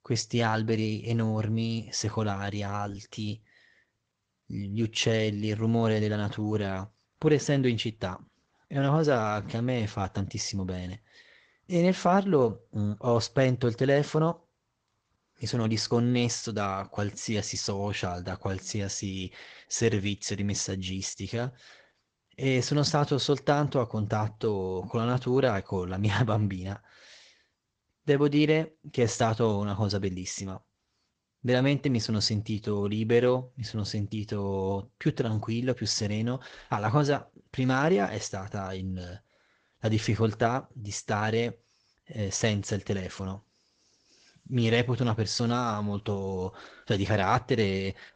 questi alberi enormi, secolari, alti, gli uccelli, il rumore della natura, pur essendo in città, è una cosa che a me fa tantissimo bene. E nel farlo ho spento il telefono, mi sono disconnesso da qualsiasi social, da qualsiasi servizio di messaggistica, e sono stato soltanto a contatto con la natura e con la mia bambina. Devo dire che è stata una cosa bellissima. Veramente mi sono sentito libero, mi sono sentito più tranquillo, più sereno. Ah, la cosa primaria è stata in, la difficoltà di stare eh, senza il telefono. Mi reputo una persona molto cioè, di carattere,